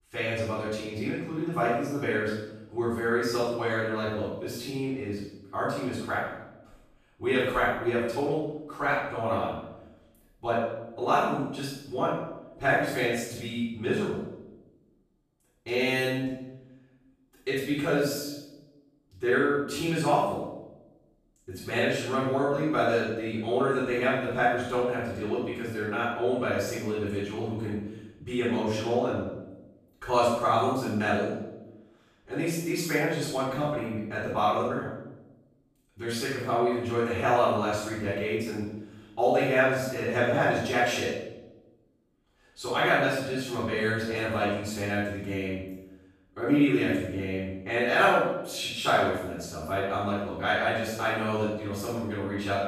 fans of other teams, even including the Vikings and the Bears, who are very self aware. And they're like, look, this team is, our team is crap. We have crap. We have total crap going on. But a lot of them just want Packers fans to be miserable. And it's because their team is awful. It's managed and run horribly by the the owner that they have that the Packers don't have to deal with because they're not owned by a single individual who can be emotional and cause problems and meddle. And these these fans just want company at the bottom of the barrel. They're sick of how we've enjoyed the hell out of the last three decades and all they have is have had is jack shit. So I got messages from a Bears and a Vikings fan after the game immediately after the game and and i don't shy away from that stuff I, i'm like look I, I just i know that you know some of them are gonna reach out